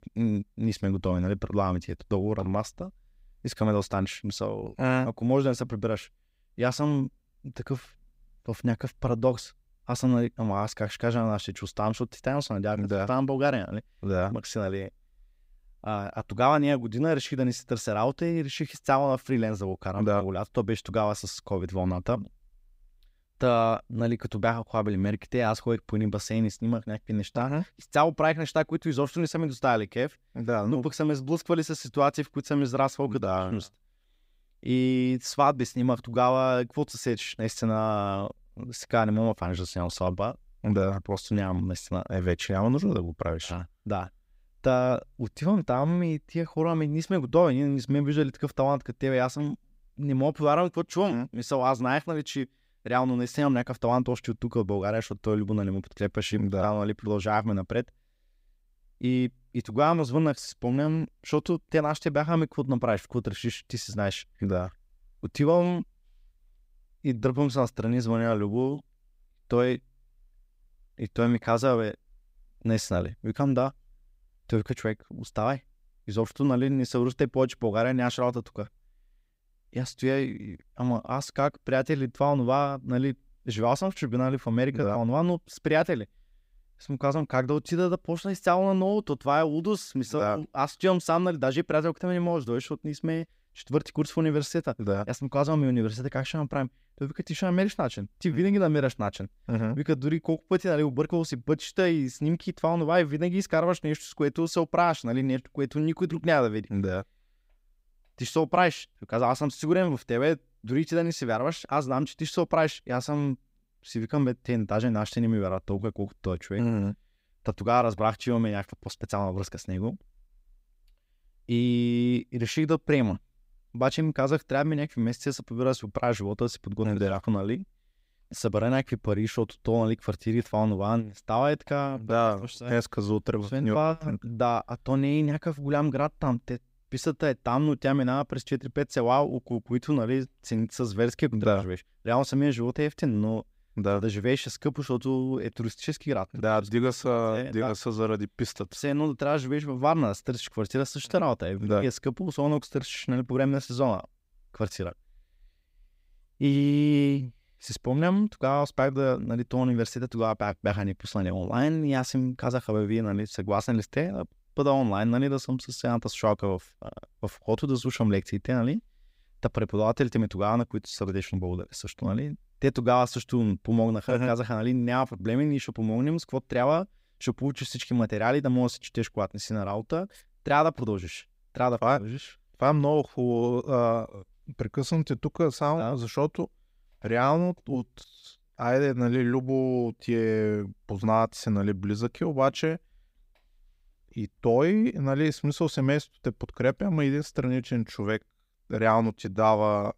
ние сме готови, нали, предлагаме ти ето долу, радмаста. Искаме да останеш, so, yeah. ако може да не се прибираш. И аз съм такъв, в някакъв парадокс. Аз съм, ама нали, аз как ще кажа, аз ще оставам, защото ти там съм надявам, да. да, там България, нали? Да. Макси, нали... А, а, тогава ния година реших да не се търся работа и реших изцяло на фриленс да го карам. Да. То беше тогава с COVID вълната. Та, нали, като бяха хлабили мерките, аз ходих по един басейн и снимах някакви неща. А. Изцяло правих неща, които изобщо не са ми доставили кеф. Да, но, но пък са ме сблъсквали с ситуации, в които съм израсвал да, да. И сватби снимах тогава. Какво се сечеш? Наистина, сега не мога да фанеш да снимам сватба. Да, а, просто нямам, наистина, е вече няма нужда да го правиш. А. да, Та, да, отивам там и тия хора, ами ние сме готови, ние не сме виждали такъв талант като тебе. Аз съм, не мога да повярвам какво чувам. Мисля, Мисъл, аз знаех, нали, че реално не имам някакъв талант още от тук, в България, защото той любо не нали, му подкрепяше и да. да, нали, продължавахме напред. И, и тогава аз звъннах, си спомням, защото те нашите бяха, ами какво направиш, какво решиш, ти си знаеш. Да. Отивам и дръпвам се на страни, звъня на Любо. Той, и той ми каза, бе, не Викам, да. Той вика, човек, оставай. Изобщо, нали, не се връщай повече България, нямаш работа тук. И аз стоя ама аз как, приятели, това, онова, нали, живял съм в чужбина, али, в Америка, да. онова, но с приятели. Аз му казвам, как да отида да почна изцяло на новото, това е лудост. Да. Аз стоям сам, нали, даже и приятелката ми не може да дойде, защото ние сме четвърти курс в университета. Да. Аз му казвам ми университета как ще направим. Той вика, ти ще намериш да начин. Ти винаги намираш да начин. Uh-huh. Вика, дори колко пъти, нали, объркал си пътища и снимки, и това, нова, и винаги изкарваш нещо, с което се оправяш, нали, нещо, което никой друг няма да види. Да. Uh-huh. Ти ще се оправиш. Той каза, аз съм сигурен в тебе, дори ти да не се вярваш, аз знам, че ти ще се оправиш. И аз съм си викам, бе, те, даже не не ми вярват толкова, колкото той човек. Uh-huh. Та тогава разбрах, че имаме някаква по-специална връзка с него. и, и реших да приема. Обаче ми казах, трябва ми някакви месеци да се побира да си оправя живота, да си подготвя да нали? Събера някакви пари, защото то, нали, квартири, това, това, нова, не става е така. Да, да това, е сказал утре. това, да, а то не е и някакъв голям град там. Те, писата е там, но тя минава през 4-5 села, около които, нали, цените са зверски, ако да. да живееш. Реално самия живот е ефтин, но да, да живееш скъпо, защото е туристически град. Да, трябва. дига са, се дига да. Са заради пистата. Все едно да трябва да живееш във Варна, да търсиш квартира, същата работа е. Да. И е скъпо, особено ако да търсиш нали, по време на сезона квартира. И си спомням, тогава успях да на нали, тогава бяха ни послани онлайн и аз им казаха абе, вие нали, съгласни ли сте, да пъда онлайн, нали, да съм с едната шока в, в хото, да слушам лекциите. Нали. Та да преподавателите ми тогава, на които сърдечно благодаря също, нали? Те тогава също помогнаха. Казаха, нали, няма проблеми, ние ще помогнем. С какво трябва, ще получиш всички материали, да можеш да четеш, когато не си на работа. Трябва да продължиш. Трябва а, да продължиш. Това е много хубаво. Прекъсвам те тук, само да. защото реално от... Айде, нали, любо ти е Познават се, нали, близък обаче и той, нали, смисъл семейството те подкрепя, ама един страничен човек реално ти дава